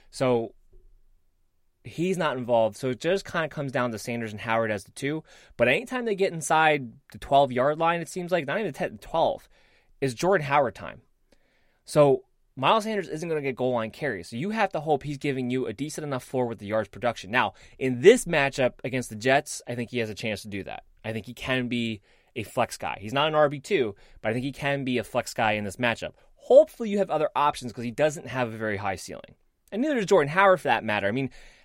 so he's not involved. So it just kind of comes down to Sanders and Howard as the two. But anytime they get inside the twelve yard line, it seems like not even 10, twelve. Is Jordan Howard time? So Miles Sanders isn't gonna get goal line carries. So you have to hope he's giving you a decent enough floor with the yards production. Now, in this matchup against the Jets, I think he has a chance to do that. I think he can be a flex guy. He's not an RB2, but I think he can be a flex guy in this matchup. Hopefully, you have other options because he doesn't have a very high ceiling. And neither does Jordan Howard for that matter. I mean,